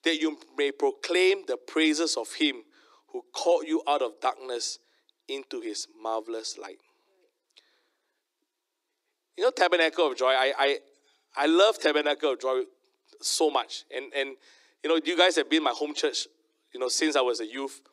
that you may proclaim the praises of him who called you out of darkness into his marvelous light. You know, Tabernacle of Joy, I, I, I love Tabernacle of Joy so much. And, and, you know, you guys have been my home church. You know, since I was a youth,